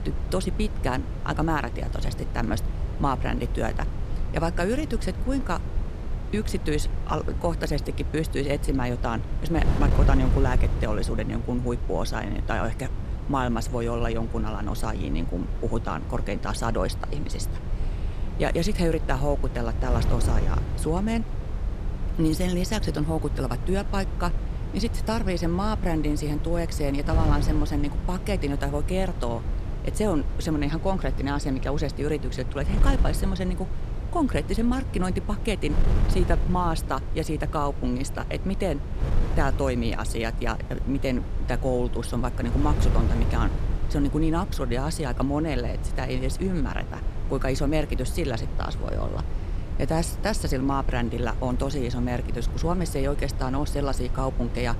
tosi pitkään aika määrätietoisesti tämmöistä maabrändityötä. Ja vaikka yritykset, kuinka yksityiskohtaisestikin pystyisi etsimään jotain, jos me vaikka otan jonkun lääketeollisuuden jonkun huippuosaajan, tai ehkä maailmassa voi olla jonkun alan osaajia, niin kuin puhutaan korkeintaan sadoista ihmisistä. Ja, ja sitten he yrittävät houkutella tällaista osaajaa Suomeen, niin sen lisäksi, että on houkutteleva työpaikka, niin sitten se tarvii sen maabrändin siihen tuekseen ja tavallaan semmoisen niin paketin, jota he voi kertoa, että se on semmoinen ihan konkreettinen asia, mikä useasti yritykset tulee, että he kaipaisivat semmoisen niin konkreettisen markkinointipaketin, siitä maasta ja siitä kaupungista, että miten tämä toimii asiat ja, ja miten tämä koulutus on vaikka niinku maksutonta, mikä on, se on niinku niin absurdi asia aika monelle, että sitä ei edes ymmärretä, kuinka iso merkitys sillä sitten taas voi olla. Ja tässä, tässä sillä maabrändillä on tosi iso merkitys, kun Suomessa ei oikeastaan ole sellaisia kaupunkeja,